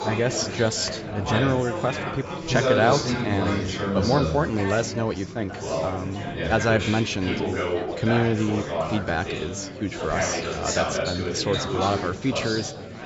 I guess just a general request for people to check it out, and but more importantly, let us know what you think. Um, as I've mentioned, community feedback is huge for us. Uh, that's been the source of a lot of our features,